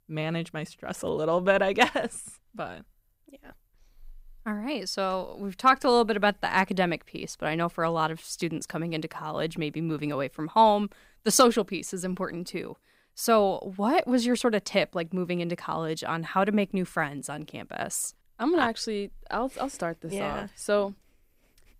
manage my stress a little bit, I guess. But yeah all right so we've talked a little bit about the academic piece but i know for a lot of students coming into college maybe moving away from home the social piece is important too so what was your sort of tip like moving into college on how to make new friends on campus i'm going to actually I'll, I'll start this yeah. off so